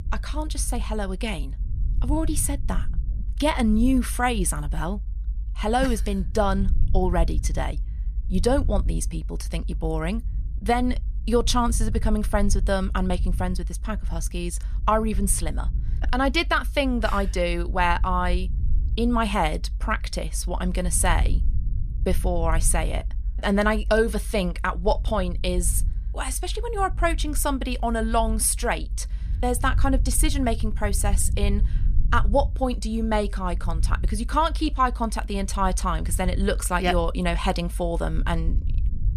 I can't just say hello again. I've already said that. Get a new phrase, Annabelle. Hello has been done already today. You don't want these people to think you're boring. Then. Your chances of becoming friends with them and making friends with this pack of huskies are even slimmer. And I did that thing that I do where I, in my head, practice what I'm going to say before I say it. And then I overthink at what point is, especially when you're approaching somebody on a long straight, there's that kind of decision making process in at what point do you make eye contact? Because you can't keep eye contact the entire time because then it looks like yep. you're, you know, heading for them and